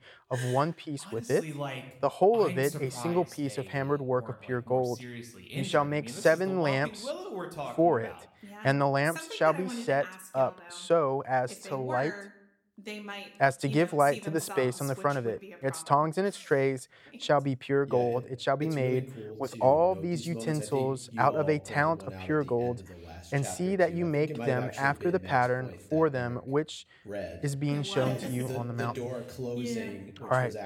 of one piece with it, the whole of it a single piece of hammered work of pure gold. You shall make seven lamps for it and the lamps shall be set up so as to light as to give light to the space on the front of it its tongs and its trays shall be pure gold it shall be made with all these utensils out of a talent of pure gold and see that you make them after the pattern for them which is being shown to you on the mountain all right